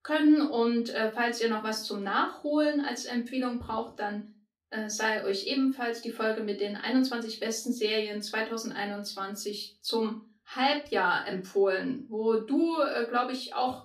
können. Und äh, falls ihr noch was zum Nachholen als Empfehlung braucht, dann äh, sei euch ebenfalls die Folge mit den 21 besten Serien 2021 zum Halbjahr empfohlen, wo du äh, glaube ich auch